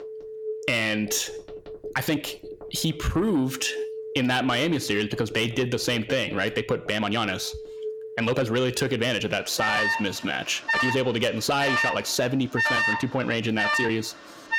and I think he proved in that Miami series because they did the same thing, right? They put Bam on Giannis and Lopez really took advantage of that size mismatch. Like he was able to get inside, he shot like 70% from two-point range in that series.